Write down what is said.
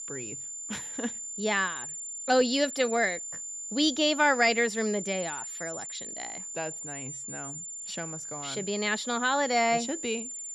breathe. yeah. Oh, you have to work. We gave our writer's room the day off for election day. That's nice. No. Show must go on. Should be a national holiday. It should be.